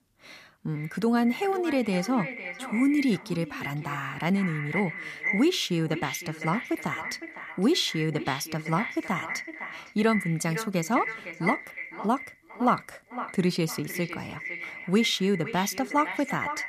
음 그동안 해온 일에 대해서. 좋은 일이 있기를 바란다라는 의미로 wish you the best of luck with that, wish you the best of luck with that 이런 문장 속에서 luck, luck, luck 들으실 수 있을 거예요. wish you the best of luck with that